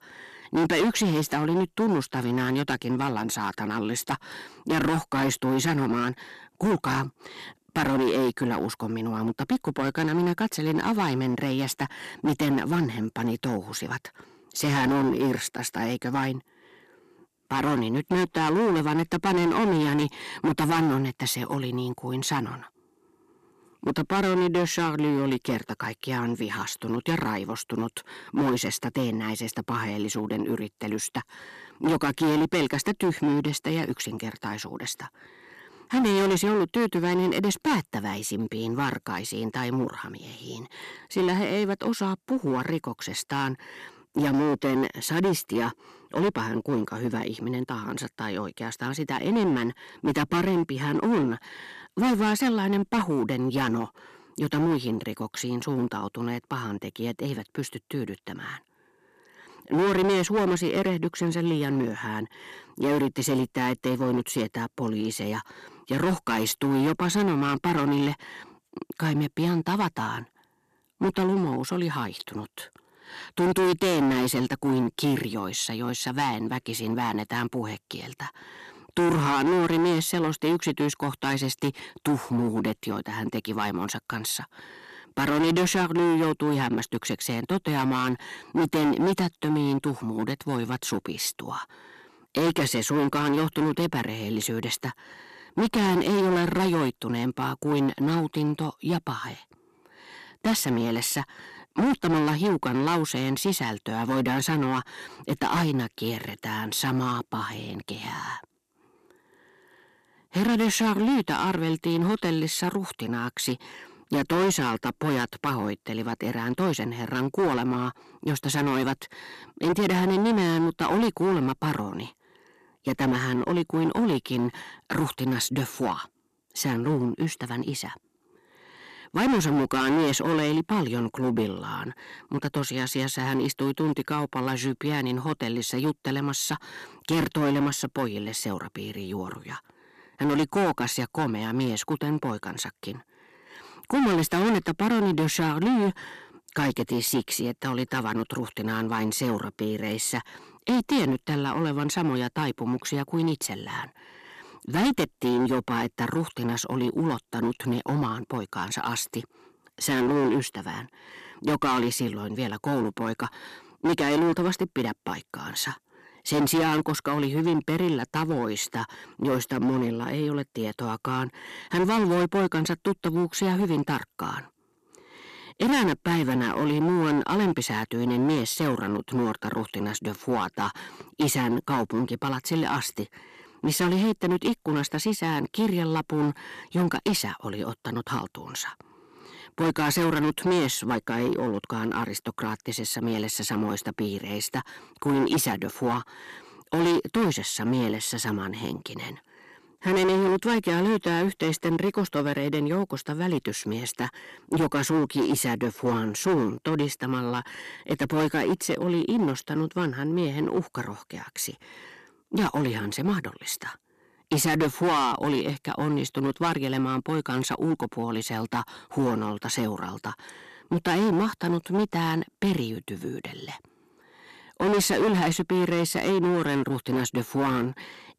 Niinpä yksi heistä oli nyt tunnustavinaan jotakin vallan saatanallista ja rohkaistui sanomaan, kuulkaa. Paroni ei kyllä usko minua, mutta pikkupoikana minä katselin avaimen reiästä, miten vanhempani touhusivat. Sehän on irstasta, eikö vain? Paroni nyt näyttää luulevan, että panen omiani, mutta vannon, että se oli niin kuin sanon. Mutta paroni de Charlie oli kertakaikkiaan vihastunut ja raivostunut moisesta teennäisestä paheellisuuden yrittelystä, joka kieli pelkästä tyhmyydestä ja yksinkertaisuudesta. Hän ei olisi ollut tyytyväinen edes päättäväisimpiin varkaisiin tai murhamiehiin, sillä he eivät osaa puhua rikoksestaan. Ja muuten sadistia, olipa hän kuinka hyvä ihminen tahansa tai oikeastaan sitä enemmän, mitä parempi hän on, vaivaa sellainen pahuuden jano, jota muihin rikoksiin suuntautuneet pahantekijät eivät pysty tyydyttämään. Nuori mies huomasi erehdyksensä liian myöhään ja yritti selittää, ettei voinut sietää poliiseja. Ja rohkaistui jopa sanomaan paronille, kai me pian tavataan. Mutta lumous oli haihtunut. Tuntui teennäiseltä kuin kirjoissa, joissa väen väkisin väännetään puhekieltä. Turhaa nuori mies selosti yksityiskohtaisesti tuhmuudet, joita hän teki vaimonsa kanssa. Paroni de Charly joutui hämmästyksekseen toteamaan, miten mitättömiin tuhmuudet voivat supistua. Eikä se suinkaan johtunut epärehellisyydestä. Mikään ei ole rajoittuneempaa kuin nautinto ja pahe. Tässä mielessä muuttamalla hiukan lauseen sisältöä voidaan sanoa, että aina kierretään samaa paheen kehää. Herra de Charlytä arveltiin hotellissa ruhtinaaksi, ja toisaalta pojat pahoittelivat erään toisen herran kuolemaa, josta sanoivat, en tiedä hänen nimeään, mutta oli kuulema paroni. Ja tämähän oli kuin olikin ruhtinas de foie, sän luun ystävän isä. Vaimonsa mukaan mies oleili paljon klubillaan, mutta tosiasiassa hän istui tuntikaupalla Jupiänin hotellissa juttelemassa, kertoilemassa pojille seurapiirijuoruja. Hän oli kookas ja komea mies, kuten poikansakin. Kummallista on, että paroni de Charlie, kaiketi siksi, että oli tavannut ruhtinaan vain seurapiireissä, ei tiennyt tällä olevan samoja taipumuksia kuin itsellään. Väitettiin jopa, että ruhtinas oli ulottanut ne omaan poikaansa asti, sään luun ystävään, joka oli silloin vielä koulupoika, mikä ei luultavasti pidä paikkaansa. Sen sijaan, koska oli hyvin perillä tavoista, joista monilla ei ole tietoakaan, hän valvoi poikansa tuttavuuksia hyvin tarkkaan. Eräänä päivänä oli muuan alempisäätyinen mies seurannut nuorta ruhtinas de Fuata isän kaupunkipalatsille asti, missä oli heittänyt ikkunasta sisään kirjanlapun, jonka isä oli ottanut haltuunsa poikaa seurannut mies, vaikka ei ollutkaan aristokraattisessa mielessä samoista piireistä kuin isä de oli toisessa mielessä samanhenkinen. Hänen ei ollut vaikea löytää yhteisten rikostovereiden joukosta välitysmiestä, joka sulki isä de suun todistamalla, että poika itse oli innostanut vanhan miehen uhkarohkeaksi. Ja olihan se mahdollista. Isä de Foix oli ehkä onnistunut varjelemaan poikansa ulkopuoliselta huonolta seuralta, mutta ei mahtanut mitään periytyvyydelle. Omissa ylhäisypiireissä ei nuoren ruhtinas de Foix